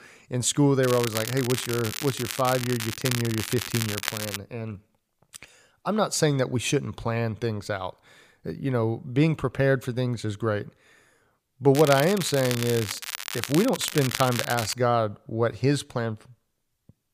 in school, they were always like, "Hey, what's your what's your five year, your ten year, your fifteen year plan?" And I'm not saying that we shouldn't plan things out. You know, being prepared for things is great. But what I am saying is if we don't spend time to ask God what his plan